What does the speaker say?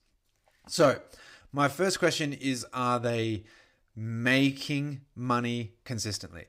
So, my first question is are they making money consistently?